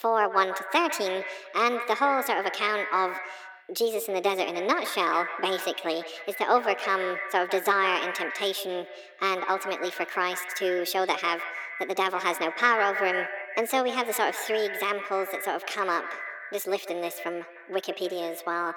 four one to thirteen and the whole sort of account of Jesus in the desert in a nutshell, basically, is to overcome sort of desire and temptation and ultimately for Christ to show that have that the devil has no power over him. And so we have the sort of three examples that sort of come up I'm just lifting this from Wikipedia, as well,